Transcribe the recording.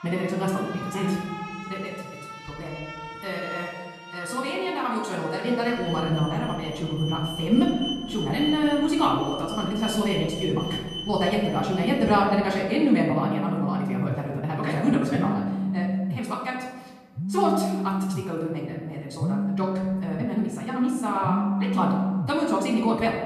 men den är liksom ganska ointressant. Mm. Så det, det är ett, ett problem. Äh, äh, äh. Uh, Slovenien, där har vi också en återvändare. Omar Naber var med 2005. Sjunger en uh, musikallåt. Alltså han är lite så här Sloveniens Jöback. Låter jättebra, sjunger jättebra. Den är kanske ännu mer ballad än annat balladigt vi har hört här. utan. Det här okay. är en ballad uh, Hemskt vackert. Svårt att sticka ut ur mängden med en sådan. Dock, uh, vem har jag nu missat? Jag har missat Lettland. De utsågs in igår kväll. Så